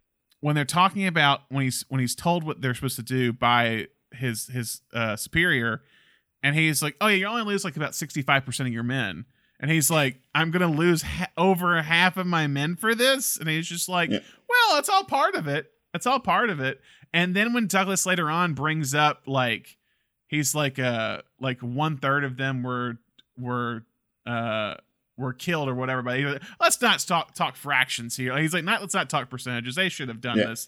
when they're talking about when he's when he's told what they're supposed to do by his his uh superior and he's like oh yeah you only lose like about 65 percent of your men and he's like i'm gonna lose ha- over half of my men for this and he's just like yeah. well it's all part of it it's all part of it and then when douglas later on brings up like he's like uh like one third of them were were uh were killed or whatever but he like, let's not talk talk fractions here he's like not let's not talk percentages they should have done yeah. this